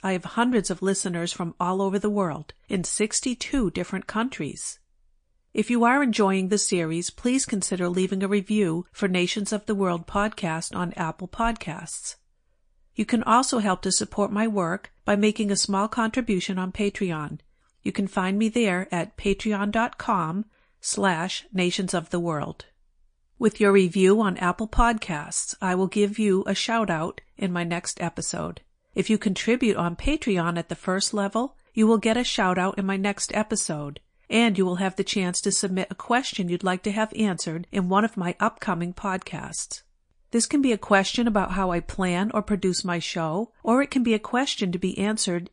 I have hundreds of listeners from all over the world in 62 different countries. If you are enjoying the series, please consider leaving a review for Nations of the World podcast on Apple Podcasts. You can also help to support my work by making a small contribution on Patreon. You can find me there at patreon.com slash nationsoftheworld. With your review on Apple Podcasts, I will give you a shout-out in my next episode. If you contribute on Patreon at the first level, you will get a shout-out in my next episode. And you will have the chance to submit a question you'd like to have answered in one of my upcoming podcasts. This can be a question about how I plan or produce my show, or it can be a question to be answered